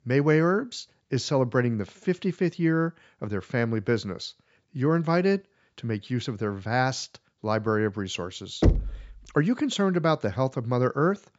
Mayway Herbs is celebrating the 55th year of their family business. You're invited to make use of their vast library of resources. Are you concerned about the health of Mother Earth?